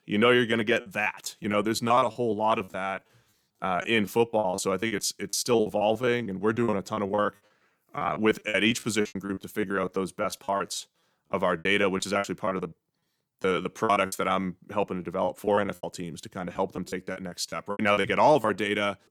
you know, you're going to get that. You know, there's not a whole lot of that uh, in football. So I think it's it's still evolving and we're doing a ton of work. Uh, with at each position group to figure out those best parts of our data, which is actually part of the, the the products that I'm helping to develop for NFL teams to kind of help them take that next step. Right now, they get all of our data,